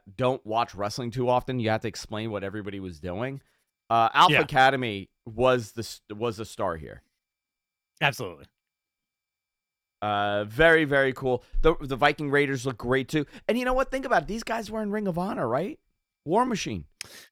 don't watch wrestling too often, you have to explain what everybody was doing. Uh, Alpha yeah. Academy was the, was the star here. Absolutely. Uh, very, very cool. The, the Viking Raiders look great too. And you know what? Think about it. These guys were in Ring of Honor, right? War Machine.